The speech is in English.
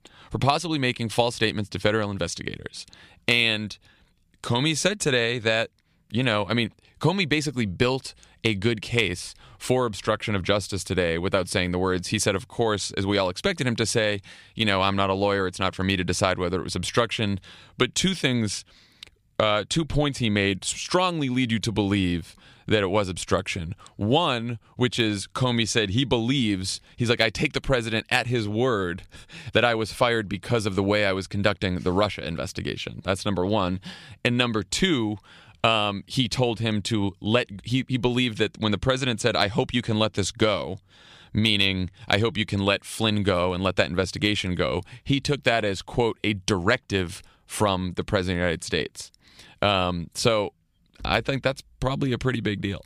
for possibly making false statements to federal investigators and Comey said today that you know I mean Comey basically built a good case for obstruction of justice today without saying the words he said of course as we all expected him to say you know I'm not a lawyer it's not for me to decide whether it was obstruction but two things uh, two points he made strongly lead you to believe that it was obstruction. One, which is Comey said he believes, he's like, I take the president at his word that I was fired because of the way I was conducting the Russia investigation. That's number one. And number two, um, he told him to let, he, he believed that when the president said, I hope you can let this go, meaning I hope you can let Flynn go and let that investigation go, he took that as, quote, a directive from the president of the United States. Um, so I think that's probably a pretty big deal.